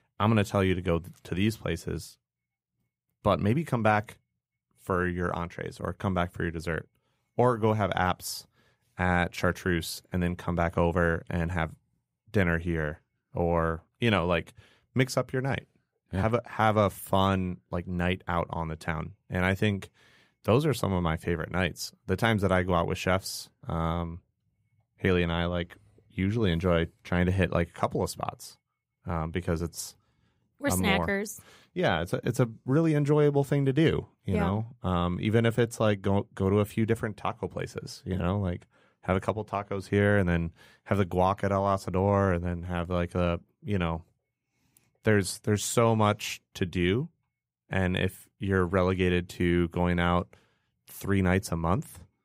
I'm going to tell you to go th- to these places, but maybe come back for your entrees, or come back for your dessert, or go have apps at Chartreuse and then come back over and have dinner here or you know like mix up your night yeah. have a have a fun like night out on the town and i think those are some of my favorite nights the times that i go out with chefs um, haley and i like usually enjoy trying to hit like a couple of spots um because it's we're a snackers more, yeah it's a, it's a really enjoyable thing to do you yeah. know um even if it's like go go to a few different taco places you know like have a couple tacos here, and then have the guac at El Asador, and then have like a you know. There's there's so much to do, and if you're relegated to going out three nights a month,